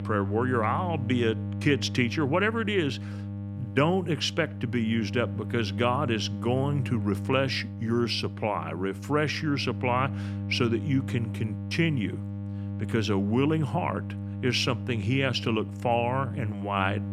prayer warrior, I'll be a kid's teacher, whatever it is, don't expect to be used up because God is going to refresh your supply. Refresh your supply so that you can continue. Because a willing heart is something He has to look far and wide